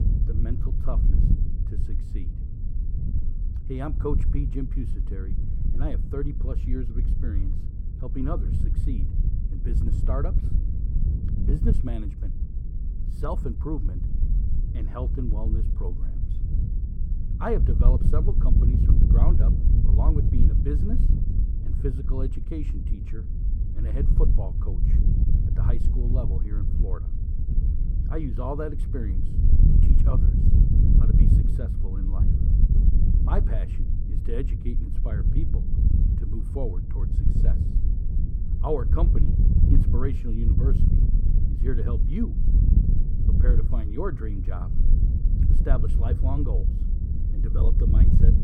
the mental toughness to succeed. hey i'm coach p jim pusateri and i have thirty plus years of experience helping others succeed in business startups business management self improvement and health and wellness programs. I have developed several companies from the ground up, along with being a business and physical education teacher and a head football coach at the high school level here in Florida. I use all that experience to teach others how to be successful in life. My passion is to educate and inspire people to move forward towards success. Our company, Inspirational University, is here to help you prepare to find your dream job, establish lifelong goals. And develop the mindset